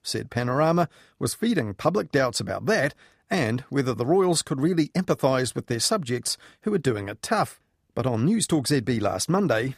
said Panorama, was feeding public doubts about that and whether the royals could really empathise with their subjects who were doing it tough. But on News Talk ZB last Monday,